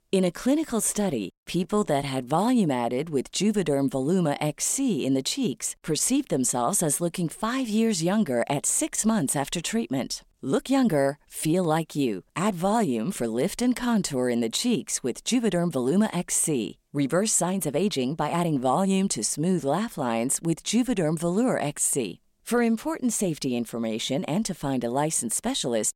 in a clinical study people that had volume added with juvederm voluma xc in the cheeks perceived themselves as looking five years younger at six months after treatment look younger feel like you add volume for lift and contour in the cheeks with juvederm voluma xc reverse signs of aging by adding volume to smooth laugh lines with juvederm velour xc for important safety information and to find a licensed specialist,